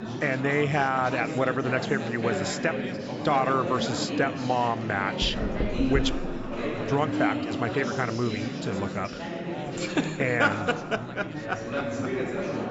And they had at whatever the next pay per view was a stepdaughter versus stepmom match, which Drunk Fact is my favorite kind of movie to look up. And